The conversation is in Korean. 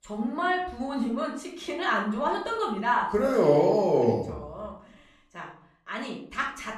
정말 부모님은 치킨을 안 좋아하셨던 겁니다. 그래요. 그렇죠. 자, 아니 닭